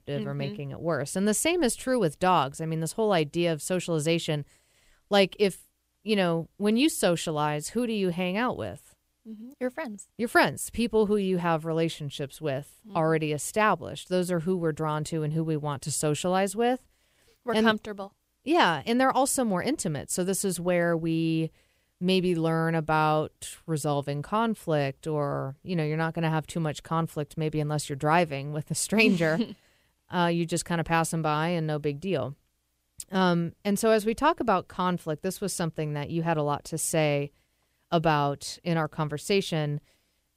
mm-hmm. or making it worse. And the same is true with dogs. I mean this whole idea of socialization like if you know when you socialize, who do you hang out with? Mm-hmm. Your friends. Your friends. People who you have relationships with mm-hmm. already established. Those are who we're drawn to and who we want to socialize with. We're and, comfortable. Yeah. And they're also more intimate. So, this is where we maybe learn about resolving conflict, or, you know, you're not going to have too much conflict, maybe unless you're driving with a stranger. uh, you just kind of pass them by and no big deal. Um, and so, as we talk about conflict, this was something that you had a lot to say. About in our conversation,